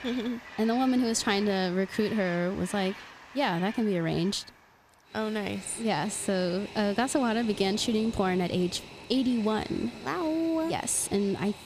and the woman who was trying to recruit her was like, "Yeah, that can be arranged." Oh, nice. Yeah. So uh, gasawana began shooting porn at age eighty-one. Wow. Yes, and I